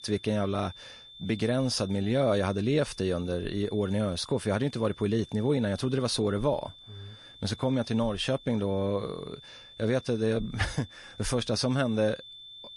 vilken jävla begränsad miljö jag hade levt i under i åren i ÖSK. För jag hade inte varit på elitnivå innan, jag trodde det var så det var. Mm. Men så kom jag till Norrköping då och jag vet att det, det första som hände